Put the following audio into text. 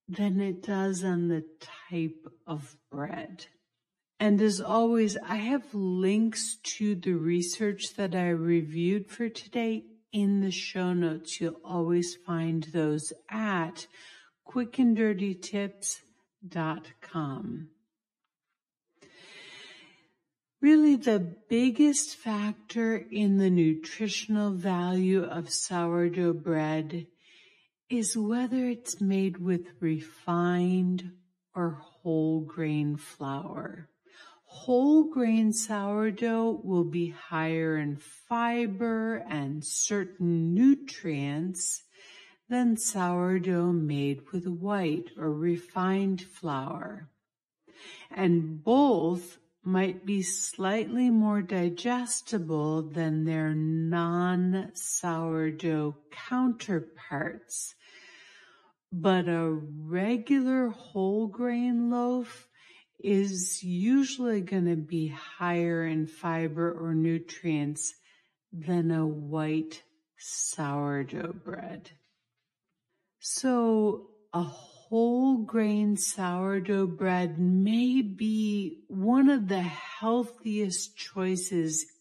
than it does on the type of bread. And as always, I have links to the research that I reviewed for today in the show notes. You'll always find those at quickanddirtytips.com. Really, the biggest factor in the nutritional value of sourdough bread. Is whether it's made with refined or whole grain flour. Whole grain sourdough will be higher in fiber and certain nutrients than sourdough made with white or refined flour. And both might be slightly more digestible than their non sourdough counterparts. But a regular whole grain loaf is usually gonna be higher in fiber or nutrients than a white sourdough bread. So, a whole grain sourdough bread may be one of the healthiest choices